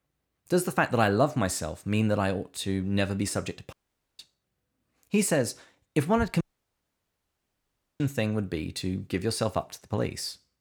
Does the fact that I love myself mean that I ought to never be subject to punishment? He says, if one had committed Christian thing would be to give yourself up to the police